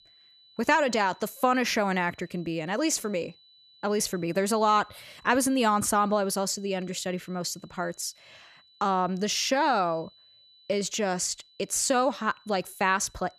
without a doubt, the funnest show an actor can be in. At least for me, at least for me. There's a lot. I was in the ensemble. I was also the understudy for most of the parts. Um, the show is just it's so hot like fast p-